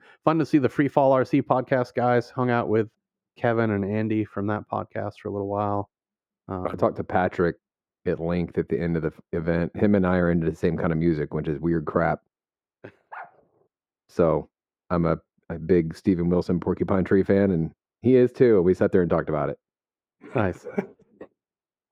Fun to see the free fall RC podcast guys hung out with Kevin and Andy from that podcast for a little while. Um, I talked to Patrick at length at the end of the event, him and I are into the same kind of music, which is weird crap. So, I'm a, a big Stephen Wilson porcupine tree fan, and he is too. We sat there and talked about it. Nice.